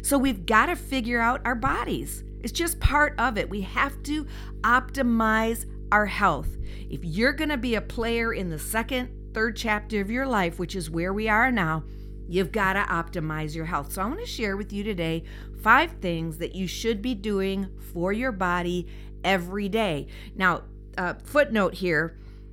So we've got to figure out our bodies. It's just part of it. We have to optimize our health. If you're going to be a player in the second, third chapter of your life, which is where we are now, you've got to optimize your health so i want to share with you today five things that you should be doing for your body every day now uh, footnote here